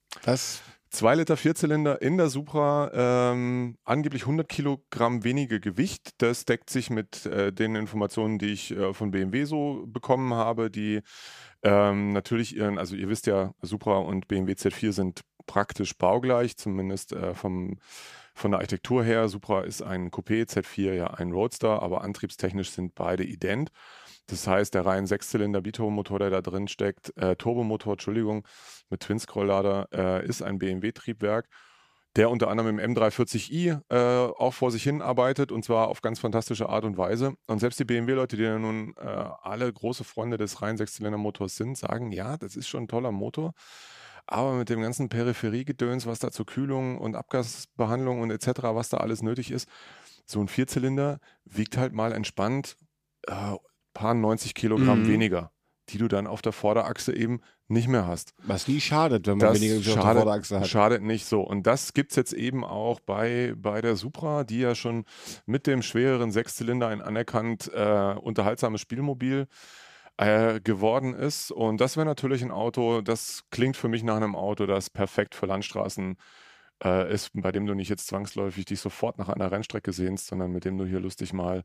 Was? Zwei Liter Vierzylinder in der Supra, ähm, angeblich 100 Kilogramm weniger Gewicht. Das deckt sich mit äh, den Informationen, die ich äh, von BMW so bekommen habe, die ähm, natürlich, ihren, also ihr wisst ja, Supra und BMW Z4 sind praktisch baugleich, zumindest äh, vom von der Architektur her, Supra ist ein Coupé, Z4 ja ein Roadster, aber antriebstechnisch sind beide ident. Das heißt, der rein Sechszylinder-Biturbo-Motor, der da drin steckt, äh, Turbomotor, Entschuldigung, mit Twin-Scroll-Lader, äh, ist ein BMW-Triebwerk, der unter anderem im M340i äh, auch vor sich hin arbeitet und zwar auf ganz fantastische Art und Weise. Und selbst die BMW-Leute, die ja nun äh, alle große Freunde des reinen Sechszylinder-Motors sind, sagen, ja, das ist schon ein toller Motor. Aber mit dem ganzen Peripheriegedöns, was da zur Kühlung und Abgasbehandlung und etc., was da alles nötig ist, so ein Vierzylinder wiegt halt mal entspannt ein äh, paar 90 Kilogramm mhm. weniger, die du dann auf der Vorderachse eben nicht mehr hast. Was nie schadet, wenn das man weniger auf schadet, der Vorderachse hat. Schadet nicht so. Und das gibt es jetzt eben auch bei, bei der Supra, die ja schon mit dem schwereren Sechszylinder ein anerkannt äh, unterhaltsames Spielmobil geworden ist und das wäre natürlich ein Auto, das klingt für mich nach einem Auto, das perfekt für Landstraßen äh, ist, bei dem du nicht jetzt zwangsläufig dich sofort nach einer Rennstrecke sehnst, sondern mit dem du hier lustig mal